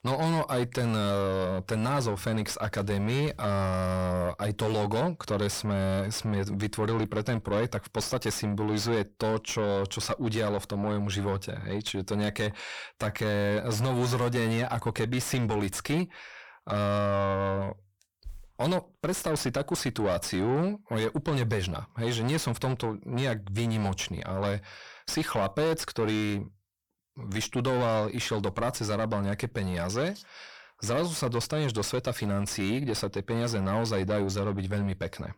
No ono aj ten, ten názov Phoenix Academy a aj to logo, ktoré sme, sme vytvorili pre ten projekt, tak v podstate symbolizuje to, čo, čo sa udialo v tom mojemu živote. Hej? Čiže to nejaké také znovuzrodenie ako keby symbolicky. A ono, predstav si takú situáciu, je úplne bežná. Hej? Že nie som v tomto nejak výnimočný, ale si chlapec, ktorý vyštudoval, išiel do práce, zarábal nejaké peniaze, zrazu sa dostaneš do sveta financií, kde sa tie peniaze naozaj dajú zarobiť veľmi pekné.